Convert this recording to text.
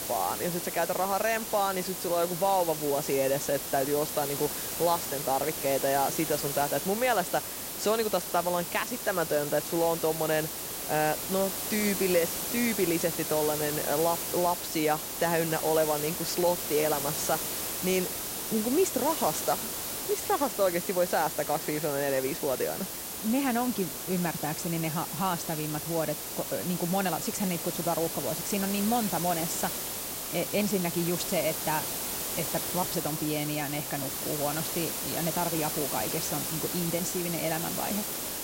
Jos et sä käytä rahaa rempaan, niin sit sulla on joku vuosi, edessä, että täytyy ostaa lastentarvikkeita niinku lasten tarvikkeita ja sitä sun tätä. mun mielestä se on niin tavallaan käsittämätöntä, että sulla on tommonen no, tyypillis, tyypillisesti tollanen lap, lapsia täynnä oleva niinku slotti elämässä, niin, niinku mistä rahasta? Mistä rahasta oikeasti voi säästää 2-4-5-vuotiaana? Nehän onkin ymmärtääkseni ne haastavimmat vuodet, niin kuin monella, Siksi hän niitä kutsutaan ruuhkavuosiksi. Siinä on niin monta monessa. Ensinnäkin just se, että, että lapset on pieniä ja ne ehkä nukkuu huonosti ja ne tarvii apua kaikessa. Se on niin kuin intensiivinen elämänvaihe,